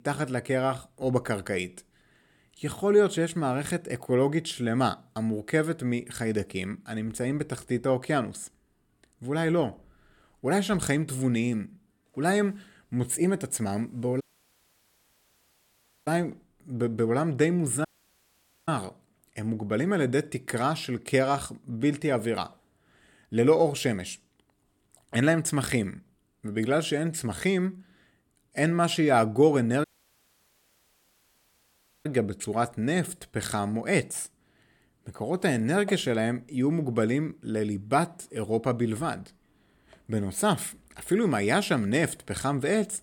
לקרח או בקרקעית, יכול להיות שיש מערכת אקולוגית שלמה המורכבת מחיידקים הנמצאים בתחתית האוקיינוס. ואולי לא. אולי יש שם חיים תבוניים. אולי הם מוצאים את עצמם ואולי, ב- בעולם די מוזר. הם מוגבלים על ידי תקרה של קרח בלתי עבירה. ללא אור שמש. אין להם צמחים. ובגלל שאין צמחים, אין מה שיאגור אנרגיה בצורת נפט, פחם או עץ. מקורות האנרגיה שלהם יהיו מוגבלים לליבת אירופה בלבד. בנוסף, אפילו אם היה שם נפט, פחם ועץ,